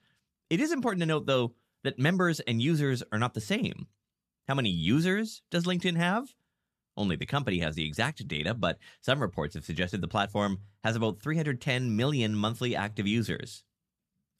It is important to note, though, that members and users are not the same. How many users does LinkedIn have? Only the company has the exact data, but some reports have suggested the platform has about 310 million monthly active users.